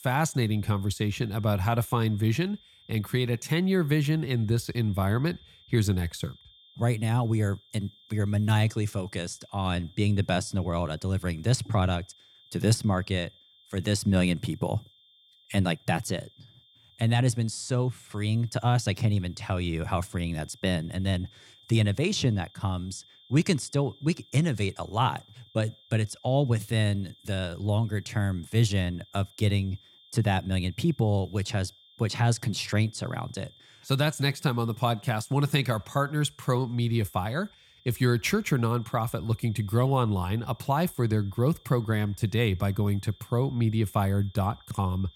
fascinating conversation about how to find vision and create a 10-year vision in this environment. Here's an excerpt. Right now we are and we're maniacally focused on being the best in the world at delivering this product to this market for this million people. And like that's it. And that has been so freeing to us. I can't even tell you how freeing that's been. And then the innovation that comes, we can still we can innovate a lot, but but it's all within the longer term vision of getting to that million people, which has which has constraints around it. So that's next time on the podcast. I want to thank our partners, Pro Media Fire. If you're a church or nonprofit looking to grow online, apply for their growth program today by going to ProMediafire.com